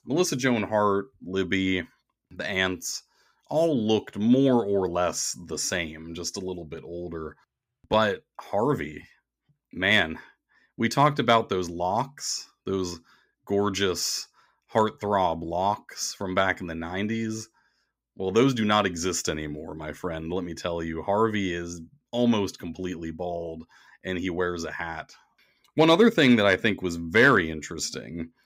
Melissa Joan Hart, Libby, the ants, all looked more or less the same, just a little bit older. But Harvey, man, we talked about those locks, those gorgeous heartthrob locks from back in the nineties. Well, those do not exist anymore, my friend. Let me tell you, Harvey is almost completely bald, and he wears a hat. One other thing that I think was very interesting